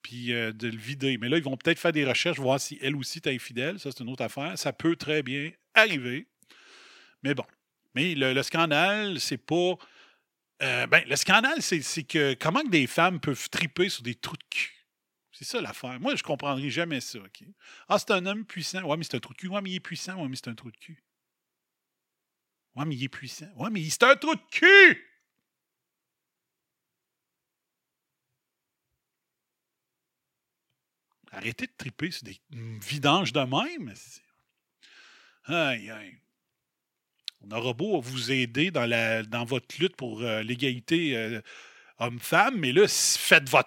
Puis euh, de le vider. Mais là, ils vont peut-être faire des recherches, voir si elle aussi est infidèle. Ça, c'est une autre affaire. Ça peut très bien arriver. Mais bon. Mais le scandale, c'est pas. Le scandale, c'est, pour... euh, ben, le scandale, c'est, c'est que comment que des femmes peuvent triper sur des trous de cul? C'est ça l'affaire. Moi, je ne comprendrai jamais ça. Okay? Ah, c'est un homme puissant. Ouais, mais c'est un trou de cul. Ouais, mais il est puissant. Ouais, mais c'est un trou de cul. Ouais, mais il est puissant. Ouais, mais c'est un trou de cul! Arrêtez de triper. C'est des vidanges d'eux-mêmes. Aïe, aïe. On aura beau vous aider dans, la, dans votre lutte pour l'égalité euh, homme-femme, mais là, faites